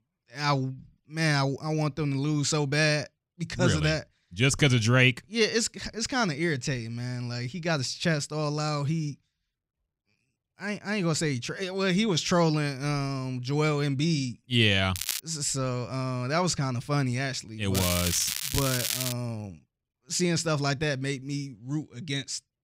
I man, I, I want them to lose so bad because really? of that. Just cause of Drake, yeah, it's it's kind of irritating, man. Like he got his chest all out. He, I ain't, I ain't gonna say he tra- Well, he was trolling, um, Joel Embiid. Yeah. So uh, that was kind of funny, actually. It but, was. But um, seeing stuff like that made me root against